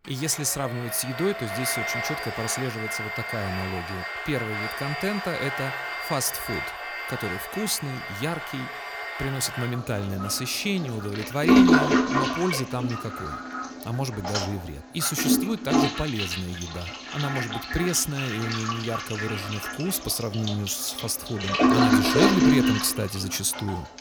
И если сравнивать с едой, то здесь очень четко прослеживается вот такая аналогия. Первый вид контента ⁇ это фастфуд, который вкусный, яркий, приносит моментальное насыщение, удовлетворение, но пользы там никакой а может быть даже и вред. И существует также полезная еда. Она может быть пресная, и у нее не ярко выраженный вкус по сравнению с фастфудом. Она дешевле при этом, кстати, зачастую.